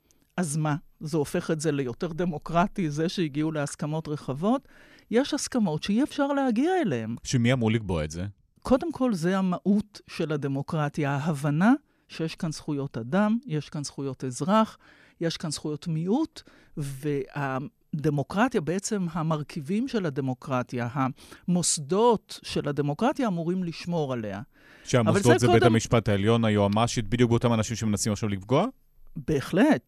אז מה, זה הופך את זה ליותר דמוקרטי, זה שהגיעו להסכמות רחבות? יש הסכמות שאי אפשר להגיע אליהן. שמי אמור לקבוע את זה? קודם כל, זה המהות של הדמוקרטיה, ההבנה שיש כאן זכויות אדם, יש כאן זכויות אזרח, יש כאן זכויות מיעוט, והדמוקרטיה, בעצם המרכיבים של הדמוקרטיה, המוסדות של הדמוקרטיה אמורים לשמור עליה. שהמוסדות זה, זה קודם... בית המשפט העליון, היועמ"שית, בדיוק באותם אנשים שמנסים עכשיו לפגוע? בהחלט.